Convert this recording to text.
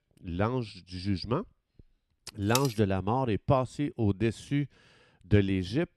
l'ange du jugement, l'ange de la mort, est passé au-dessus de